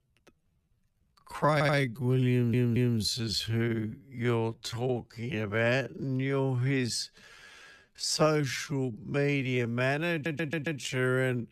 Craig Williams is who you're talking about, and you're his social media manager. And